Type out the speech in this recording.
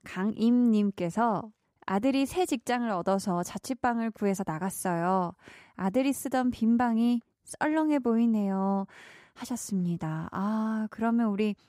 강임님께서 아들이 새 직장을 얻어서 자취방을 구해서 나갔어요. 아들이 쓰던 빈방이 썰렁해 보이네요. 하셨습니다. 아, 그러면 우리